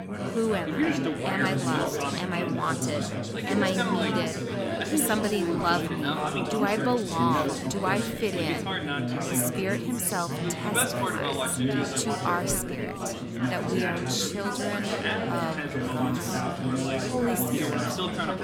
Who am I? Am I loved? Am I wanted? Am I needed? Does somebody love me? Do I belong? Do I fit in? The Spirit Himself testifies to our spirit that we are children of God. Holy Spirit,